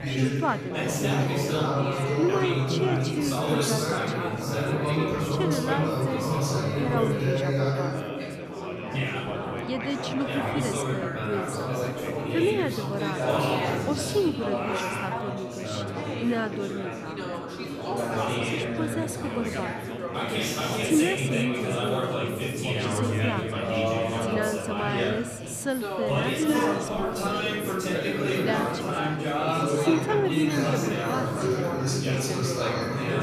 și în toate împrejurările numai ceea ce îi făcea plăcere. Celelalte erau în grija bărbatului. E deci lucru firesc că dânsa, femeia adevărată, o singură grijă statornică și neadormită avea, să-și păzească bărbatul. Ținea să intre în voile lui și să-i placă, ținea însă mai ales să-l ferească de ispitieri. De aceea se simțea mai bine între bărbați decât între femei.